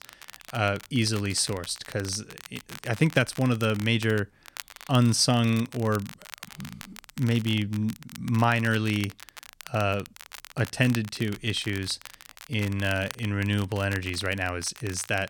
uh, easily sourced? Because I think that's one of the major, unsung or maybe minorly uh, attended to issues in uh, in renewable energies right now. Is is that